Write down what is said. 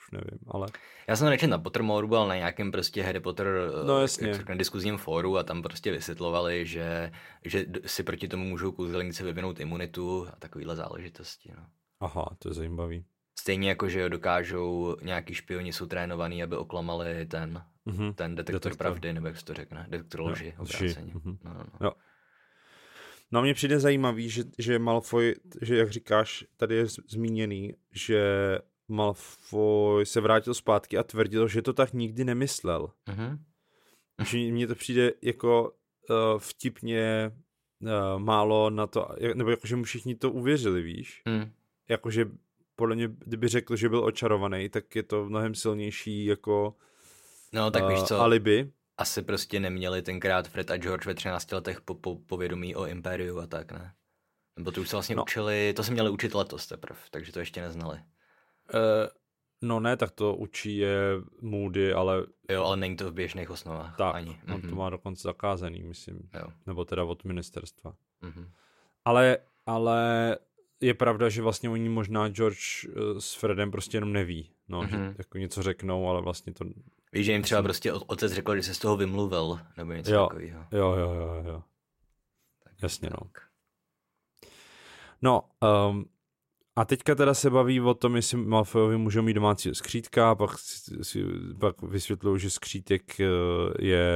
nevím, ale... Já jsem nečetl na Pottermore, byl na nějakém prostě Harry Potter... No jasně. K, k, ...na diskuzním fóru a tam prostě vysvětlovali, že, že si proti tomu můžou kůzelnice vyvinout imunitu a takovýhle záležitosti, no. Aha, to je zajímavý. Stejně jako, že dokážou nějaký špioni, jsou trénovaní, aby oklamali ten mm-hmm. ten detektor, detektor pravdy, nebo jak se to řekne, detektor loži, no, No a mě přijde zajímavý, že, že Malfoy, že jak říkáš, tady je zmíněný, že Malfoy se vrátil zpátky a tvrdil, že to tak nikdy nemyslel. Uh-huh. Mně to přijde jako uh, vtipně uh, málo na to, nebo jakože mu všichni to uvěřili, víš. Uh-huh. Jakože podle mě, kdyby řekl, že byl očarovaný, tak je to mnohem silnější jako uh, no, tak víš, co? alibi. Asi prostě neměli tenkrát Fred a George ve 13 letech po, po, povědomí o Impériu a tak, ne? Nebo to už se vlastně no, učili, to se měli učit letos teprv, takže to ještě neznali. Uh, no ne, tak to učí je Moody, ale. Jo, ale není to v běžných osnovách. Tak, ani. on To má dokonce zakázený, myslím. Jo. Nebo teda od ministerstva. Uh-huh. Ale, ale je pravda, že vlastně oni možná George s Fredem prostě jenom neví. No, uh-huh. že jako něco řeknou, ale vlastně to. Víš, že jim třeba prostě otec řekl, že se z toho vymluvil, nebo něco jo, takového. Jo, jo, jo, jo, jo. Tak, Jasně, tak. no. No, um, a teďka teda se baví o tom, jestli Malfeovi můžou mít domácí skřídka. pak si, pak vysvětlují, že skřítek je,